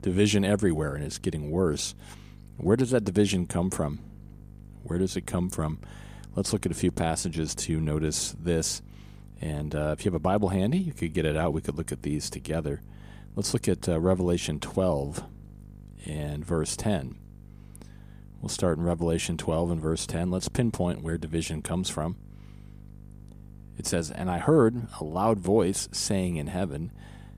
Division everywhere, and it's getting worse. Where does that division come from? where does it come from let's look at a few passages to notice this and uh, if you have a bible handy you could get it out we could look at these together let's look at uh, revelation 12 and verse 10 we'll start in revelation 12 and verse 10 let's pinpoint where division comes from it says and i heard a loud voice saying in heaven